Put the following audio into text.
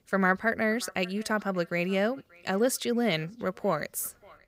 From our partners at Utah Public Radio, Ellis Julin reports.